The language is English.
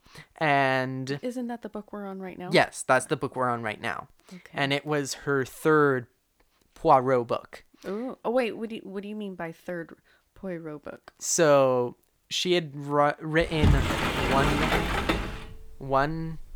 and isn't that the book we're on right now yes that's the book we're on right now okay. and it was her third poirot book oh oh wait what do you, what do you mean by third Poirot book. So she had written one, one